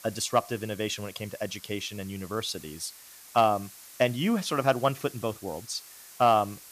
a disruptive innovation when it came to education and universities um and you sort of had one foot in both worlds um.